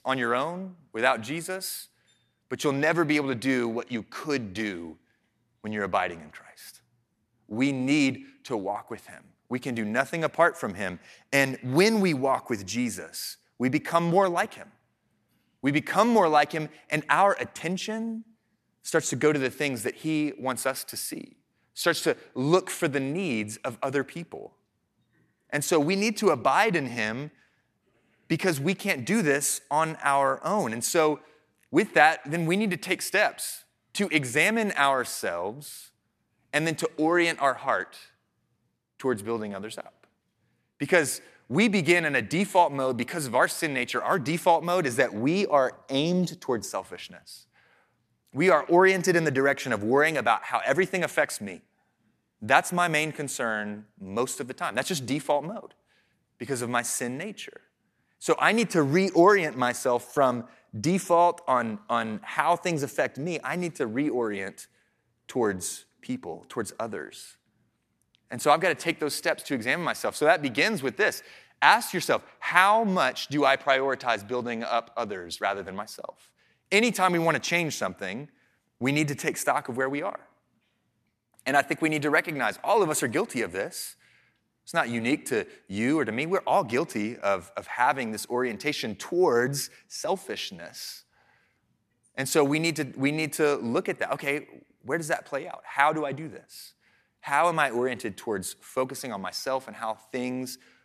on your own without jesus but you'll never be able to do what you could do when you're abiding in christ we need to walk with him we can do nothing apart from him. And when we walk with Jesus, we become more like him. We become more like him, and our attention starts to go to the things that he wants us to see, starts to look for the needs of other people. And so we need to abide in him because we can't do this on our own. And so, with that, then we need to take steps to examine ourselves and then to orient our heart towards building others up because we begin in a default mode because of our sin nature our default mode is that we are aimed towards selfishness we are oriented in the direction of worrying about how everything affects me that's my main concern most of the time that's just default mode because of my sin nature so i need to reorient myself from default on, on how things affect me i need to reorient towards people towards others and so I've got to take those steps to examine myself. So that begins with this. Ask yourself, how much do I prioritize building up others rather than myself? Anytime we want to change something, we need to take stock of where we are. And I think we need to recognize all of us are guilty of this. It's not unique to you or to me. We're all guilty of, of having this orientation towards selfishness. And so we need, to, we need to look at that. Okay, where does that play out? How do I do this? How am I oriented towards focusing on myself and how things